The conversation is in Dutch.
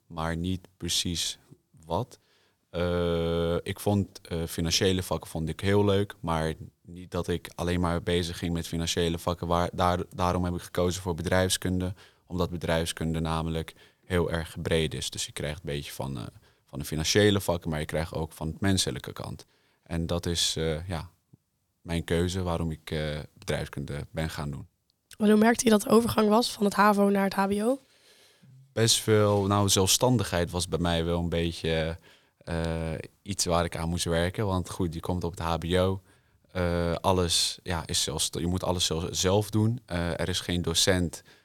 maar niet precies wat. Uh, ik vond uh, financiële vakken vond ik heel leuk, maar niet dat ik alleen maar bezig ging met financiële vakken, waar, daar, daarom heb ik gekozen voor bedrijfskunde. Omdat bedrijfskunde namelijk heel erg breed is. Dus je krijgt een beetje van, uh, van de financiële vakken, maar je krijgt ook van de menselijke kant. En dat is uh, ja, mijn keuze waarom ik uh, bedrijfskunde ben gaan doen. Hoe merkte je dat de overgang was van het HAVO naar het HBO? Best veel, nou zelfstandigheid was bij mij wel een beetje. Uh, uh, iets waar ik aan moest werken, want goed, je komt op het HBO, uh, alles, ja, is zoals, je moet alles zelf doen. Uh, er is geen docent,